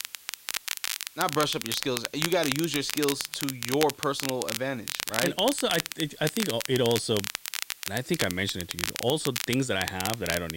Not brush up your skills. You gotta use your skills to your personal advantage, right? And also, I th- I think it also, and I think I mentioned it to you. Also, things that I have that I don't